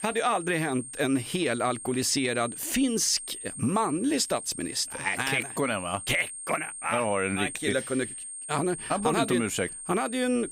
hade ju aldrig hänt en hel alkoholiserad finsk manlig statsminister. Kekkonen, va? Kek- kunde... Han, han, han, hade en,